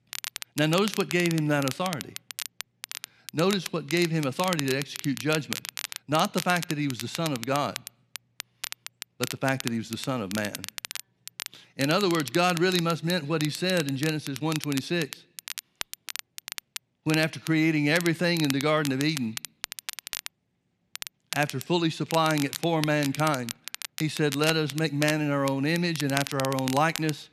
Now notice what gave him that authority. Notice what gave him authority to execute judgment. Not the fact that he was the son of God, but the fact that he was the son of man. In other words, God really must meant what he said in Genesis 1:26. When after creating everything in the garden of Eden, after fully supplying it for mankind, he said, Let us make man in our own image and after our own likeness,